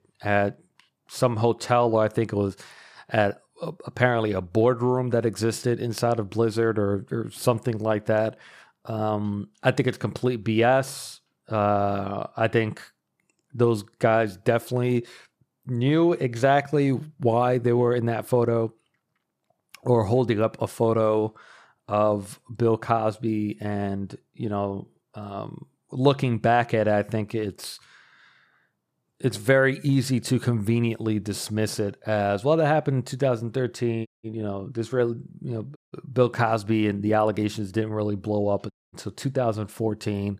at some hotel, where I think it was at apparently a boardroom that existed inside of Blizzard or, or something like that. Um, I think it's complete BS. Uh, I think those guys definitely knew exactly why they were in that photo or holding up a photo. Of Bill Cosby, and you know, um, looking back at it, I think it's it's very easy to conveniently dismiss it as well. That happened in 2013, you know. This really, you know, Bill Cosby and the allegations didn't really blow up until